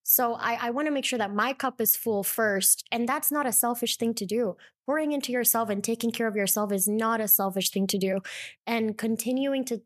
so I, I want to make sure that my cup is full first and that's not a selfish thing to do pouring into yourself and taking care of yourself is not a selfish thing to do and continuing to